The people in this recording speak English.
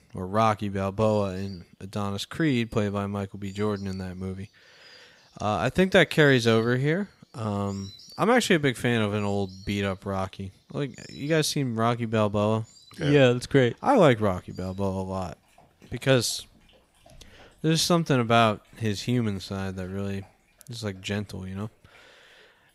or Rocky Balboa and Adonis Creed, played by Michael B. Jordan in that movie. Uh, I think that carries over here. Um, I'm actually a big fan of an old beat up Rocky. Like, you guys seen Rocky Balboa? Yeah. yeah, that's great. I like Rocky Balboa a lot because there's something about his human side that really is like gentle, you know.